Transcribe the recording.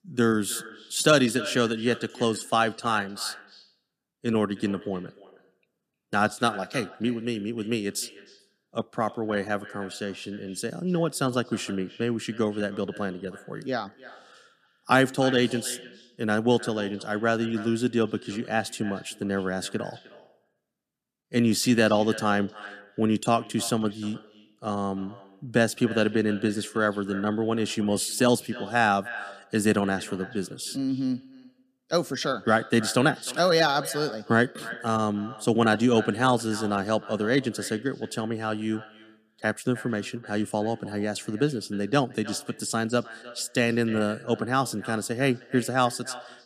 there's studies that show that you have to close five times in order to get an appointment. Now it's not like, hey, meet with me, meet with me. It's a proper way to have a conversation and say, oh, you know what? Sounds like we should meet. Maybe we should go over that, and build a plan together for you. Yeah, I've told agents, and I will tell agents, I rather you lose a deal because you ask too much than never ask at all. And you see that all the time when you talk to some of the um, best people that have been in business forever. The number one issue most salespeople have is they don't ask for the business. Mm-hmm. Oh, for sure. Right? They just don't ask. Oh, yeah, absolutely. Right. Um. So when I do open houses and I help other agents, I say, great, well, tell me how you capture the information, how you follow up, and how you ask for the business." And they don't. They just put the signs up, stand in the open house, and kind of say, "Hey, here's the house that's